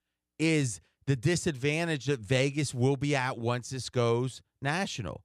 Is the disadvantage that Vegas will be at once this goes national?